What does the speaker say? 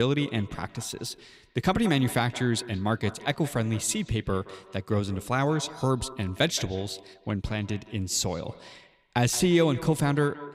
and practices. The company manufactures and markets eco-friendly seed paper that grows into flowers, herbs, and vegetables when planted in soil. As CEO and co-founder,